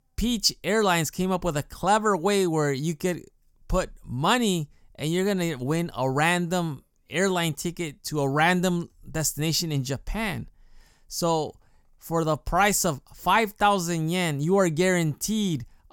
Peach Airlines came up with a clever way where you could put money, and you're gonna win a random airline ticket to a random destination in Japan. So. For the price of five thousand yen, you are guaranteed